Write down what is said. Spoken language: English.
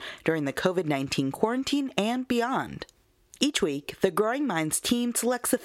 during the COVID 19 quarantine and beyond. Each week, the Growing Minds team selects a